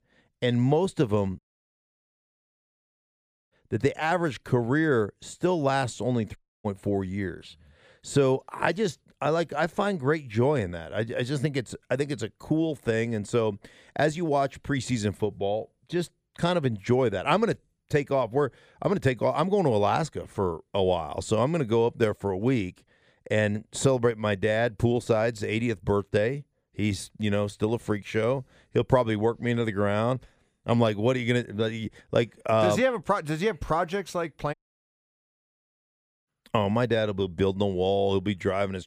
and most of them that the average career still lasts only three point four years. So I just I, like, I find great joy in that. I, I just think it's. I think it's a cool thing. And so, as you watch preseason football, just kind of enjoy that. I'm gonna take off. We're, I'm gonna take off. I'm going to Alaska for a while. So I'm gonna go up there for a week and celebrate my dad poolside's 80th birthday. He's you know still a freak show. He'll probably work me into the ground. I'm like, what are you gonna like? Uh, does he have a pro- Does he have projects like planned Oh my dad will be building a wall. He'll be driving his